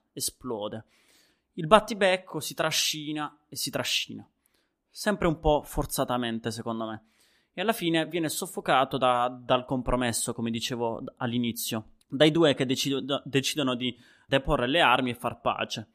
esplode. Il battibecco si trascina e si trascina. Sempre un po' forzatamente, secondo me. E alla fine viene soffocato da, dal compromesso, come dicevo all'inizio, dai due che decido, decidono di deporre le armi e far pace.